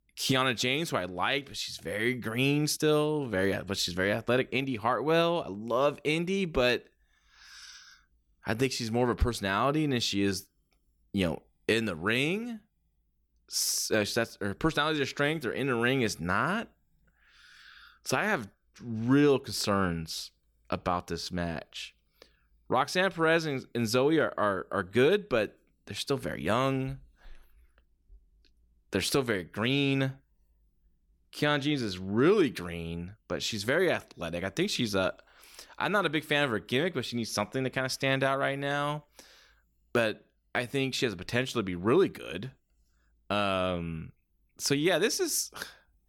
Kiana James, who I like, but she's very green still. Very, but she's very athletic. Indy Hartwell, I love Indy, but. I think she's more of a personality than she is, you know, in the ring. So that's her personality or strength or in the ring is not. So I have real concerns about this match. Roxanne Perez and Zoe are are, are good, but they're still very young. They're still very green. Kian Jeans is really green, but she's very athletic. I think she's a. I'm not a big fan of her gimmick, but she needs something to kind of stand out right now. But I think she has the potential to be really good. Um, so yeah, this is